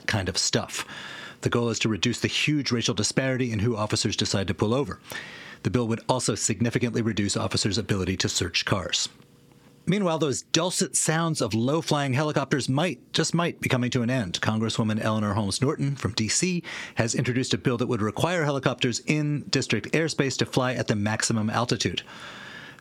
kind of stuff. The goal is to reduce the huge racial disparity in who officers decide to pull over. The bill would also significantly reduce officers' ability to search cars. Meanwhile, those dulcet sounds of low flying helicopters might, just might, be coming to an end. Congresswoman Eleanor Holmes Norton from D.C. has introduced a bill that would require helicopters in district airspace to fly at the maximum altitude.